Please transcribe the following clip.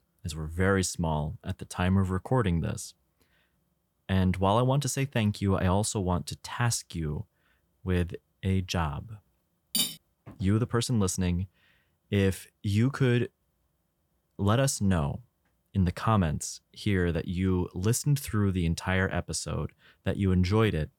as we're very small at the time of recording this and while i want to say thank you i also want to task you with a job you the person listening if you could let us know in the comments here that you listened through the entire episode that you enjoyed it